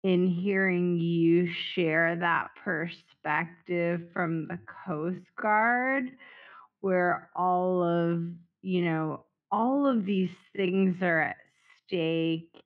in hearing you share that perspective from the Coast Guard, where all of, you know, all of these things are at stake